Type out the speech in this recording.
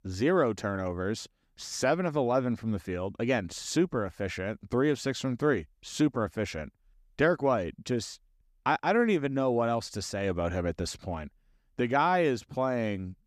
0 turnovers, 7 of 11 from the field. again, super efficient. 3 of 6 from 3, super efficient. derek white just, I, I don't even know what else to say about him at this point. the guy is playing